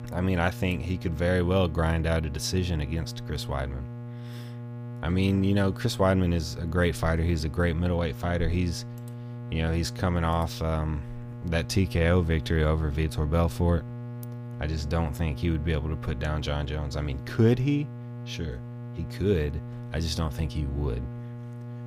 i mean, i think he could very well grind out a decision against chris weidman. i mean, you know, chris weidman is a great fighter. he's a great middleweight fighter. he's, you know, he's coming off um, that tko victory over vitor belfort. i just don't think he would be able to put down john jones. i mean, could he? sure. he could. i just don't think he would.